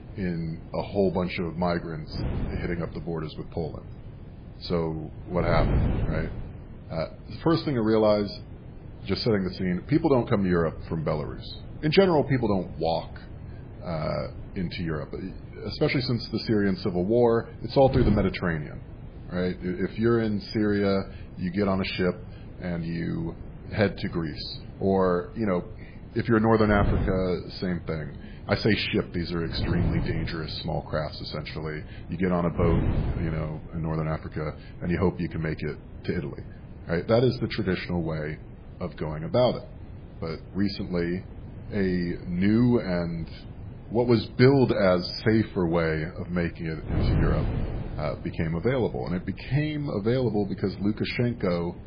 in a whole bunch of migrants hitting up the borders with Poland. So, what happened, right? Uh, the first thing to realize, just setting the scene, people don't come to Europe from Belarus. In general, people don't walk. Uh, into Europe, especially since the Syrian civil war, it's all through the Mediterranean, right? If you're in Syria, you get on a ship and you head to Greece. Or, you know, if you're in Northern Africa, same thing. I say ship, these are extremely dangerous small crafts, essentially. You get on a boat, you know, in Northern Africa and you hope you can make it to Italy, right? That is the traditional way of going about it. But recently, a new and what was billed as safer way of making it into Europe uh, became available. And it became available because Lukashenko